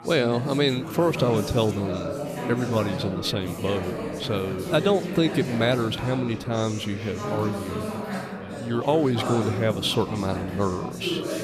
Well, I mean, first I would tell them everybody's in the same boat. So, I don't think it matters how many times you have argued. You're always going to have a certain amount of nerves.